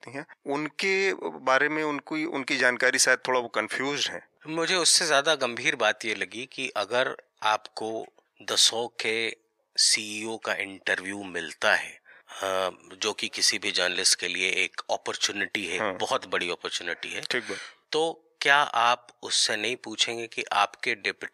हैं उनके बारे में उनकी उनकी जानकारी शायद थोड़ा वो कन्फ्यूज है मुझे उससे ज़्यादा गंभीर बात ये लगी कि अगर आपको दसौ के सीईओ का इंटरव्यू मिलता है जो कि किसी भी जर्नलिस्ट के लिए एक अपॉर्चुनिटी है बहुत बड़ी अपॉर्चुनिटी है ठीक तो क्या आप उससे नहीं पूछेंगे कि आपके